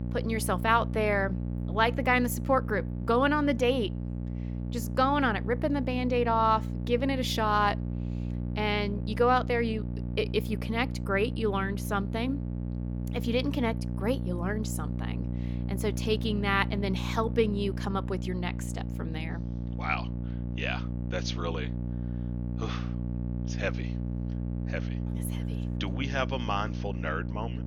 putting yourself out there like the guy in the support group going on the date just going on it ripping the band-aid off giving it a shot and you go out there you if you connect great you learned something if you didn't connect great you learned something and so taking that and then helping you come up with your next step from there wow yeah that's really oh, it's heavy heavy it's heavy do we have a mindful nerd